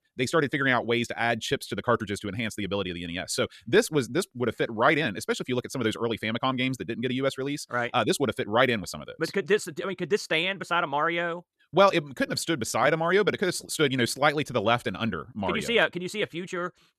they started figuring out ways to add chips to the cartridges to enhance the ability of the NES. So this was this would have fit right in, especially if you look at some of those early Famicom games that didn't get a US release. Right. Uh, this would have fit right in with some of those. But could this? I mean, could this stand beside a Mario? Well, it couldn't have stood beside a Mario, but it could have sl- stood, you know, slightly to the left and under Mario. Can you see a? Can you see a future uh,